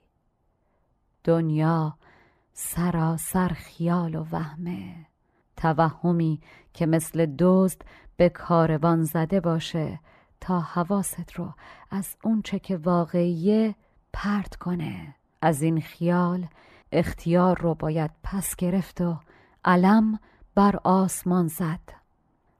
دنیا سراسر خیال و وهمه توهمی که مثل دزد به کاروان زده باشه تا حواست رو از اون چه که واقعیه پرت کنه از این خیال اختیار رو باید پس گرفت و علم بر آسمان زد